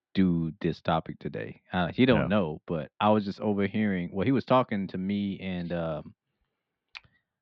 do this topic today. Uh, he don't yeah. know, but I was just overhearing Well, he was talking to me. And, um,